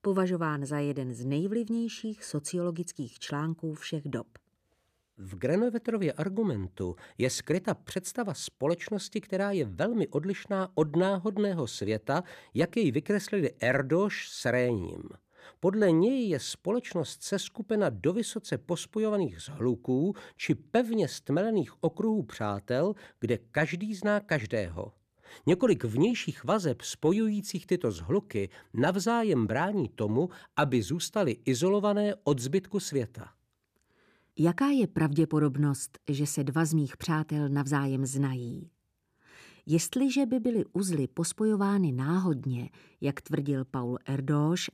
považován za jeden z nejvlivnějších sociologických článků všech dob. V Grenovetrově argumentu je skryta představa společnosti, která je velmi odlišná od náhodného světa, jak jej vykreslili Erdoš s Réním. Podle něj je společnost seskupena do vysoce pospojovaných zhluků či pevně stmelených okruhů přátel, kde každý zná každého. Několik vnějších vazeb spojujících tyto zhluky navzájem brání tomu, aby zůstaly izolované od zbytku světa jaká je pravděpodobnost, že se dva z mých přátel navzájem znají? Jestliže by byly uzly pospojovány náhodně, jak tvrdil Paul Erdoš